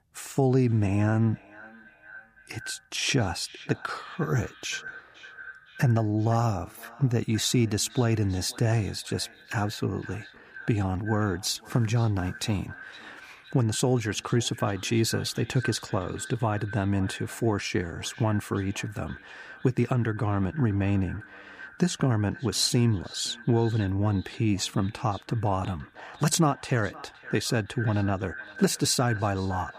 fully man. It's just the courage. And the love that you see displayed in this day is just absolutely beyond words. From John 19. When the soldiers crucified Jesus, they took his clothes, divided them into four shares, one for each of them, with the undergarment remaining. This garment was seamless, woven in one piece from top to bottom. Let's not tear it, they said to one another. Let's decide by